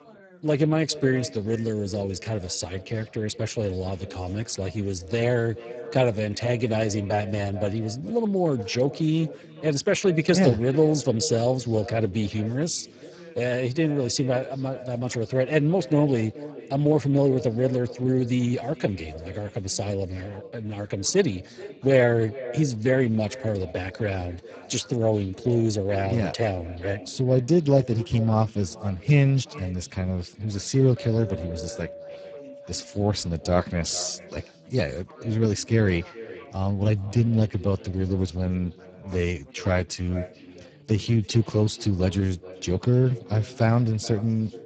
like in my experience the riddler was always kind of a side character especially in a lot of the comics like he was there kind of antagonizing batman but he was a little more jokey and especially because yeah. the riddles themselves will kind of be humorous uh, he didn't really seem that, that much of a threat and most notably I'm more familiar with the Riddler through the Arkham games, like Arkham Asylum and, Ar- and Arkham City, where he's very much part of the background, just throwing clues around yeah. town. Right. So I did like that he came off as unhinged, and this kind of—he was a serial killer, but he was this like this force in the darkness. Like, yeah, it was really scary. Um, what I didn't like about the Riddler was when they tried to—they hewed too close to Ledger's. Joker. I found in certain